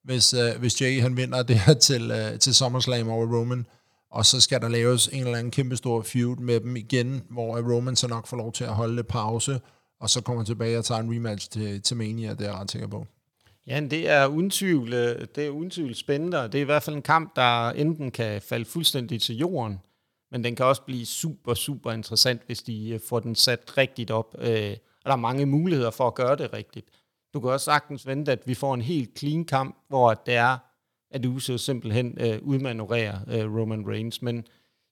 hvis, uh, hvis, Jay han vinder det her til, uh, til SummerSlam over Roman og så skal der laves en eller anden kæmpe stor feud med dem igen, hvor Roman så nok får lov til at holde lidt pause, og så kommer han tilbage og tager en rematch til, til Mania, det er jeg ret på. Ja, det er undtivligt spændende, det er i hvert fald en kamp, der enten kan falde fuldstændig til jorden, men den kan også blive super, super interessant, hvis de får den sat rigtigt op, og der er mange muligheder for at gøre det rigtigt. Du kan også sagtens vente, at vi får en helt clean kamp, hvor det er at Usos simpelthen øh, udmanøvrerer øh, Roman Reigns. Men